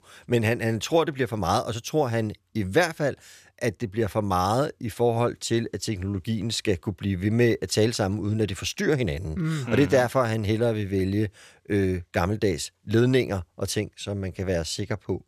men han, han tror, det bliver for meget, og så tror han i hvert fald, at det bliver for meget i forhold til, at teknologien skal kunne blive ved med at tale sammen, uden at det forstyrrer hinanden. Mm. Og det er derfor, at han hellere vil vælge øh, gammeldags ledninger og ting, som man kan være sikker på